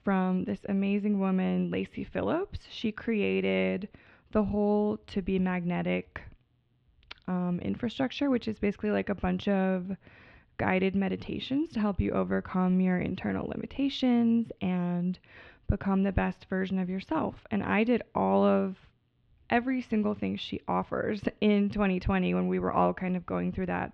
from this amazing woman, Lacey Phillips. She created the whole to be magnetic um, infrastructure, which is basically like a bunch of guided meditations to help you overcome your internal limitations and become the best version of yourself. And I did all of every single thing she offers in 2020 when we were all kind of going through that